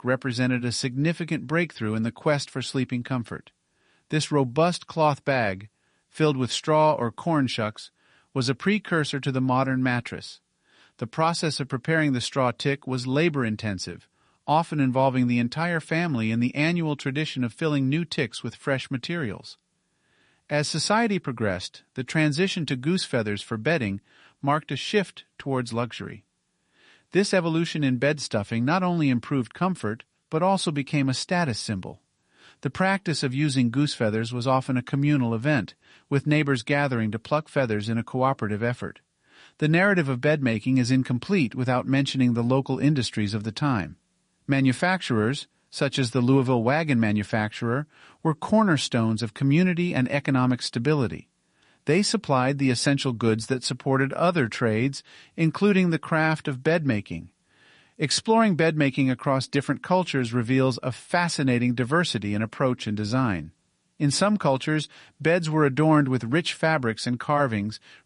represented a significant breakthrough in the quest for sleeping comfort. This robust cloth bag, filled with straw or corn shucks, was a precursor to the modern mattress. The process of preparing the straw tick was labor intensive, often involving the entire family in the annual tradition of filling new ticks with fresh materials. As society progressed, the transition to goose feathers for bedding marked a shift towards luxury. This evolution in bed stuffing not only improved comfort, but also became a status symbol. The practice of using goose feathers was often a communal event, with neighbors gathering to pluck feathers in a cooperative effort. The narrative of bedmaking is incomplete without mentioning the local industries of the time. Manufacturers, such as the Louisville wagon manufacturer, were cornerstones of community and economic stability. They supplied the essential goods that supported other trades, including the craft of bedmaking. Exploring bedmaking across different cultures reveals a fascinating diversity in approach and design. In some cultures, beds were adorned with rich fabrics and carvings,